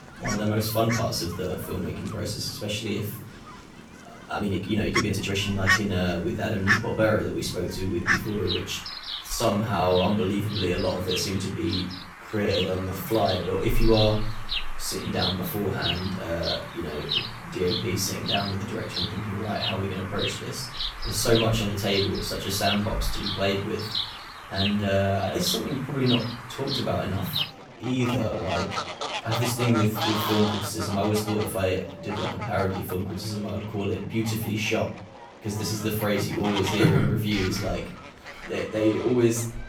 one of the most fun parts of the filmmaking process especially if i mean it you know it could be in a situation like in uh, with adam newport Barrow that we spoke to with euphoria which somehow unbelievably a lot of it seemed to be created on the fly but if you are sitting down beforehand uh you know a dop sitting down with the director and thinking right how are we going to approach this there's so much on the table it's such a sandbox to be played with and uh it's something probably not talked about enough either like I have this thing with with film criticism. I always thought if I did like a parody of film criticism, I would call it beautifully shot because this is the phrase you always hear in reviews. Like they, they always,